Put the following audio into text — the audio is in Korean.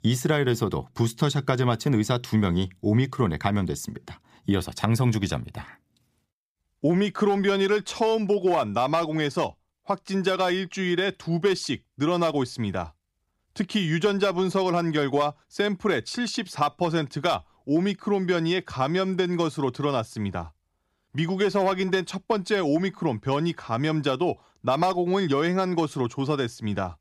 이스라엘에서도 부스터샷까지 마친 의사 2명이 오미크론에 감염됐습니다. 이어서 장성주 기자입니다. 오미크론 변이를 처음 보고한 남아공에서 확진자가 일주일에 2배씩 늘어나고 있습니다. 특히 유전자 분석을 한 결과 샘플의 74%가 오미크론 변이에 감염된 것으로 드러났습니다. 미국에서 확인된 첫 번째 오미크론 변이 감염자도 남아공을 여행한 것으로 조사됐습니다.